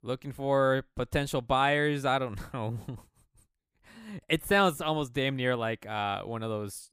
looking for potential buyers. I don't know. it sounds almost damn near like uh, one of those